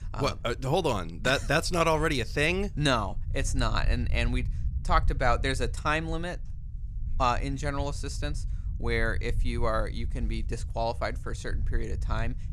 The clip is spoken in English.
Well, um, uh, hold on, that that's not already a thing. No, it's not. And and we talked about there's a time limit uh, in general assistance where if you are you can be disqualified for a certain period of time